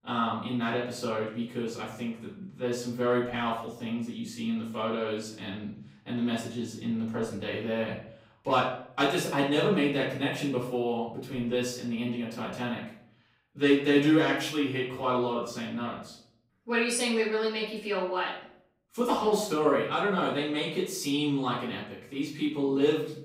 Um, in that episode because I think that there's some very powerful things that you see in the photos and and the messages in the present day there but I just I'd never made that connection before between this and the ending of Titanic they they do actually hit quite a lot of the same notes what are you saying they really make you feel what for the whole story I don't know they make it seem like an epic these people lived